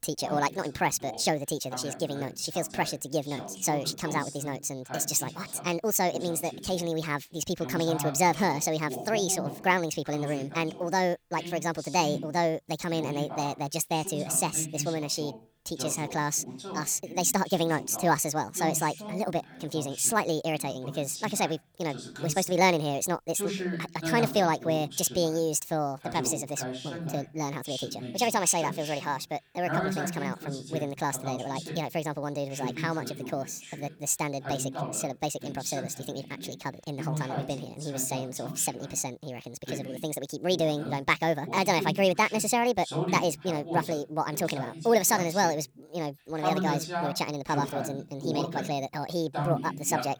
teacher or like not impress, but show the teacher that she is giving notes. She feels pressured to give notes. So she comes out with these notes and it's just like, what? And also, it means that occasionally we have these people coming in to observe her. So we have three. Sort of groundlings, people in the room, and although, like for example, today, although they come in and they they they're just there to assess this woman as she teaches her class, us, they start giving notes to us as well. So it's like a little bit confusing, slightly irritating because, like I said, we've you know we're supposed to be learning here. It's not. It's I kind of feel like we're just being used for the purposes of this woman to learn how to be a teacher which every time i say that feels really harsh but there were a couple of things coming out from within the class today that were like you know for example one dude was like how much of the course of the the standard basic syllabus basic improv syllabus do you think we've actually covered in the whole time that we've been here and he was saying sort of 70 percent he reckons because of all the things that we keep redoing and going back over i don't know if i agree with that necessarily but that is you know roughly what i'm talking about all of a sudden, as well, it was, you know, one of the other guys we were chatting in the pub afterwards, and, and he made it quite clear that or he brought up the